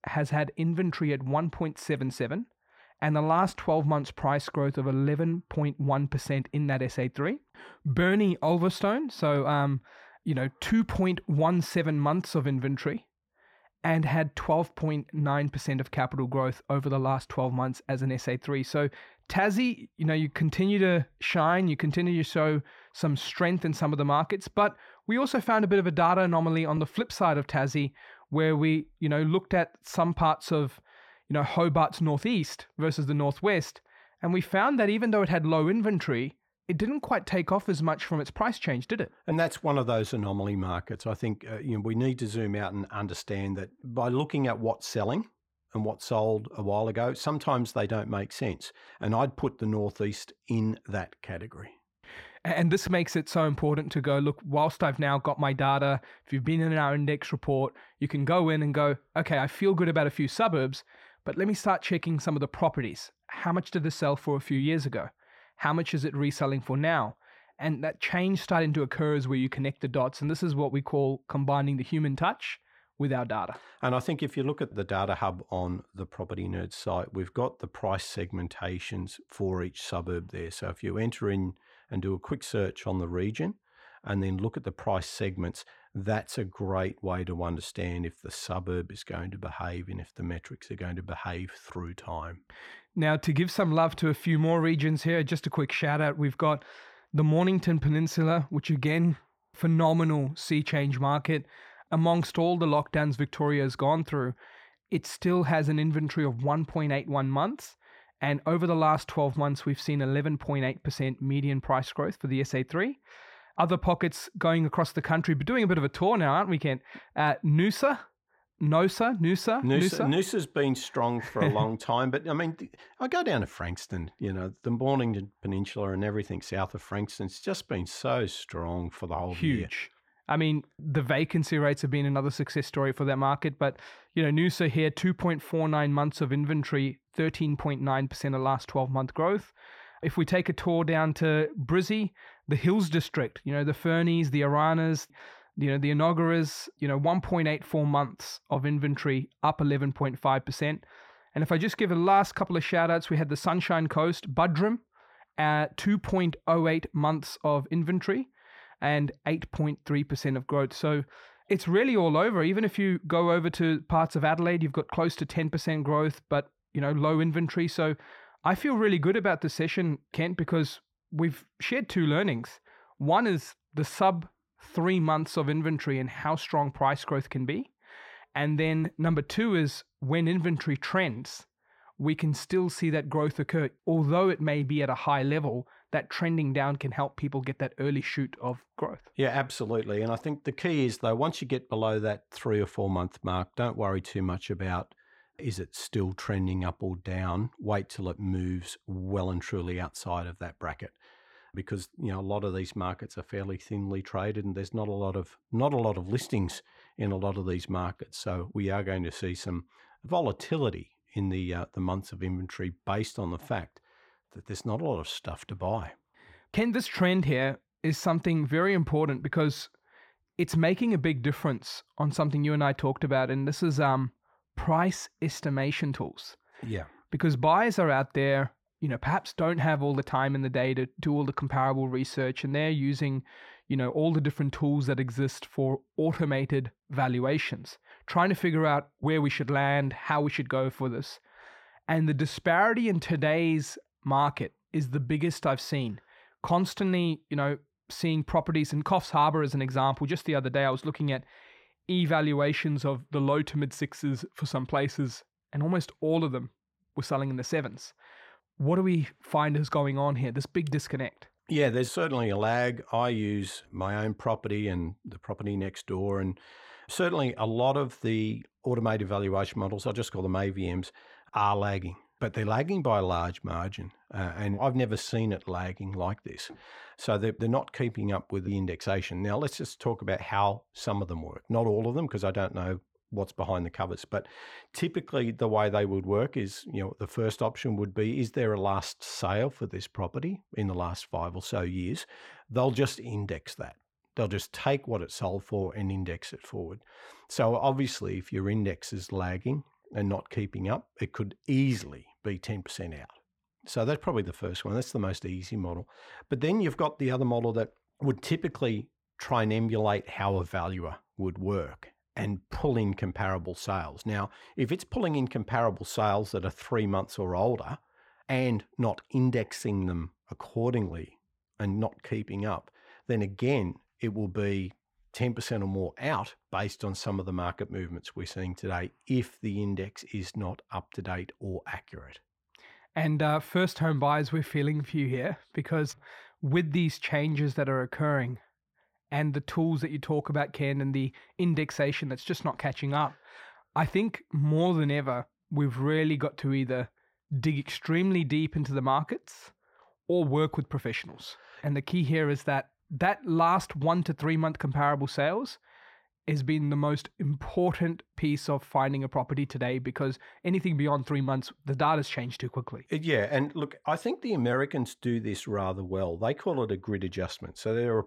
has had inventory at 1.77 and the last 12 months price growth of 11.1% in that sa3 bernie ulverstone so um, you know 2.17 months of inventory and had 12.9% of capital growth over the last 12 months as an SA3. So, Tassie, you know, you continue to shine, you continue to show some strength in some of the markets. But we also found a bit of a data anomaly on the flip side of Tassie, where we, you know, looked at some parts of, you know, Hobart's Northeast versus the Northwest. And we found that even though it had low inventory, it didn't quite take off as much from its price change, did it? And that's one of those anomaly markets. I think uh, you know, we need to zoom out and understand that by looking at what's selling and what sold a while ago, sometimes they don't make sense. And I'd put the Northeast in that category. And this makes it so important to go look, whilst I've now got my data, if you've been in our index report, you can go in and go, okay, I feel good about a few suburbs, but let me start checking some of the properties. How much did this sell for a few years ago? How much is it reselling for now? And that change starting to occur is where you connect the dots. And this is what we call combining the human touch with our data. And I think if you look at the data hub on the Property Nerd site, we've got the price segmentations for each suburb there. So if you enter in and do a quick search on the region, and then look at the price segments, that's a great way to understand if the suburb is going to behave and if the metrics are going to behave through time. Now, to give some love to a few more regions here, just a quick shout out we've got the Mornington Peninsula, which again, phenomenal sea change market. Amongst all the lockdowns Victoria has gone through, it still has an inventory of 1.81 months. And over the last 12 months, we've seen 11.8% median price growth for the SA3. Other pockets going across the country, but doing a bit of a tour now, aren't we? Can uh, Noosa. Noosa, Noosa, Noosa, Noosa, Noosa. Noosa's been strong for a long time, but I mean, th- I go down to Frankston. You know, the Mornington Peninsula and everything south of Frankston's just been so strong for the whole huge. Year. I mean, the vacancy rates have been another success story for that market. But you know, Noosa here, two point four nine months of inventory, thirteen point nine percent of last twelve month growth. If we take a tour down to Brizzy, the Hills District, you know the Fernies, the Aranas, you know the inauguras, you know one point eight four months of inventory up eleven point five percent. And if I just give a last couple of shout outs, we had the Sunshine Coast, Budrum, at two point zero eight months of inventory and eight point three percent of growth. So it's really all over. even if you go over to parts of Adelaide, you've got close to ten percent growth, but you know, low inventory. So, I feel really good about the session, Kent, because we've shared two learnings. One is the sub three months of inventory and how strong price growth can be. And then number two is when inventory trends, we can still see that growth occur. Although it may be at a high level, that trending down can help people get that early shoot of growth. Yeah, absolutely. And I think the key is, though, once you get below that three or four month mark, don't worry too much about is it still trending up or down wait till it moves well and truly outside of that bracket because you know a lot of these markets are fairly thinly traded and there's not a lot of not a lot of listings in a lot of these markets so we are going to see some volatility in the uh, the months of inventory based on the fact that there's not a lot of stuff to buy ken this trend here is something very important because it's making a big difference on something you and i talked about and this is um Price estimation tools. Yeah. Because buyers are out there, you know, perhaps don't have all the time in the day to do all the comparable research, and they're using, you know, all the different tools that exist for automated valuations, trying to figure out where we should land, how we should go for this. And the disparity in today's market is the biggest I've seen. Constantly, you know, seeing properties in Coffs Harbor as an example. Just the other day, I was looking at. Evaluations of the low to mid sixes for some places, and almost all of them were selling in the sevens. What do we find is going on here? This big disconnect. Yeah, there's certainly a lag. I use my own property and the property next door, and certainly a lot of the automated valuation models, I just call them AVMs, are lagging. But they're lagging by a large margin, uh, and I've never seen it lagging like this. So they're, they're not keeping up with the indexation. Now let's just talk about how some of them work. Not all of them, because I don't know what's behind the covers. But typically, the way they would work is, you know, the first option would be: is there a last sale for this property in the last five or so years? They'll just index that. They'll just take what it sold for and index it forward. So obviously, if your index is lagging. And not keeping up, it could easily be 10% out. So that's probably the first one. That's the most easy model. But then you've got the other model that would typically try and emulate how a valuer would work and pull in comparable sales. Now, if it's pulling in comparable sales that are three months or older and not indexing them accordingly and not keeping up, then again, it will be. 10% or more out based on some of the market movements we're seeing today if the index is not up to date or accurate. And uh, first home buyers, we're feeling for you here because with these changes that are occurring and the tools that you talk about, Ken, and the indexation that's just not catching up, I think more than ever, we've really got to either dig extremely deep into the markets or work with professionals. And the key here is that. That last one to three month comparable sales has been the most important piece of finding a property today because anything beyond three months, the data's changed too quickly. Yeah. And look, I think the Americans do this rather well. They call it a grid adjustment. So their